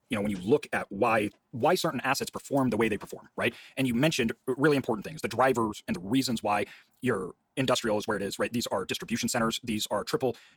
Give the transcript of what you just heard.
you know when you look at why why certain assets perform the way they perform, right? And you mentioned really important things the drivers and the reasons why your industrial is where it is, right? These are distribution centers. These are triple,